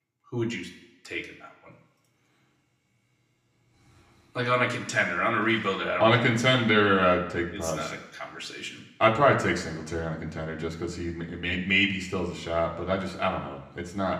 who would you take in that one? Like on a contender, on a rebuilder, I don't on a contender, I I'd take it's probably, not a conversation. I'd probably take Singletary on a contender just because he it may maybe still has a shot. But I just I don't know. It's not